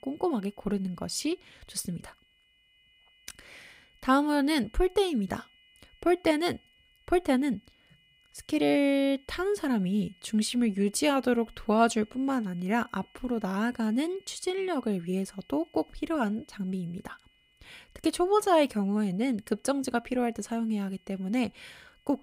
고르는 것이 좋습니다. 다음으로는 폴대입니다. 폴대는, 폴대는 스킬을 탄 사람이 중심을 유지하도록 도와줄 뿐만 아니라 앞으로 나아가는 추진력을 위해서도 꼭 필요한 장비입니다. 특히 초보자의 경우에는 급정지가 필요할 때 사용해야 하기 때문에 꼭